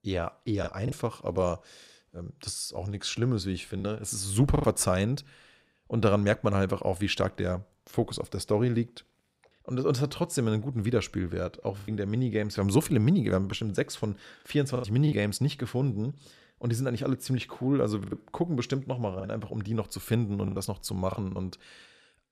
eher, eher einfach, aber ähm, das ist auch nichts Schlimmes, wie ich finde. Es ist super verzeihend und daran merkt man einfach halt auch, wie stark der Fokus auf der Story liegt. Und es hat trotzdem einen guten Wiederspielwert, auch wegen der Minigames. Wir haben so viele Minigames, wir haben bestimmt sechs von 24 Minigames nicht gefunden. Und die sind eigentlich alle ziemlich cool, also wir gucken bestimmt nochmal rein, einfach um die noch zu finden und das noch zu machen und